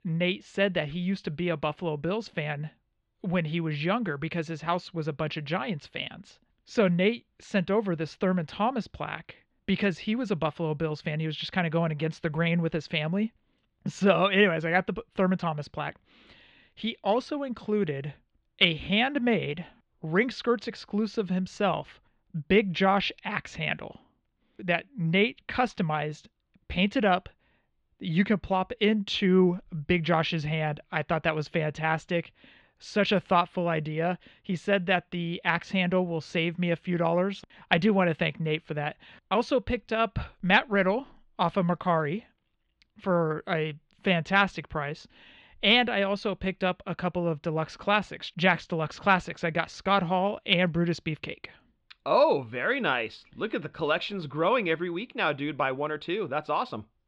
Nate said that he used to be a Buffalo Bills fan. When he was younger, because his house was a bunch of Giants fans. So, Nate sent over this Thurman Thomas plaque because he was a Buffalo Bills fan. He was just kind of going against the grain with his family. So, anyways, I got the Thurman Thomas plaque. He also included a handmade ring skirts exclusive himself, Big Josh axe handle that Nate customized, painted up, you can plop into Big Josh's hand. I thought that was fantastic such a thoughtful idea he said that the axe handle will save me a few dollars I do want to thank Nate for that I also picked up Matt riddle off of Mercari for a fantastic price and I also picked up a couple of deluxe classics Jack's deluxe classics I got Scott Hall and Brutus beefcake oh very nice look at the collections growing every week now dude by one or two that's awesome